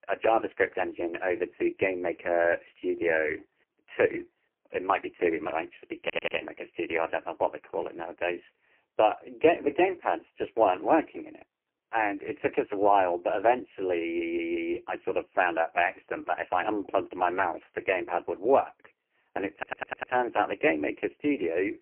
a javascript engine over to game maker studio 2 it might be 2 it might just be game maker studio i don't know what they call it nowadays but ga- the game pads just weren't working in it and it took us a while but eventually i sort of found out by accident that if i unplugged my mouse the gamepad would work and it turns out the game maker studio